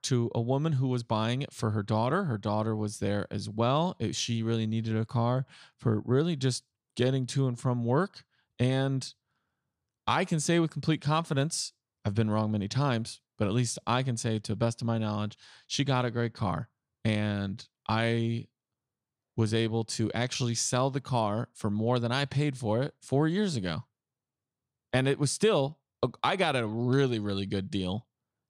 to a woman who was buying it for her daughter. Her daughter was there as well. She really needed a car for really just getting to and from work. And I can say with complete confidence, I've been wrong many times, but at least I can say to the best of my knowledge, she got a great car. And I was able to actually sell the car for more than I paid for it four years ago. And it was still. I got a really, really good deal,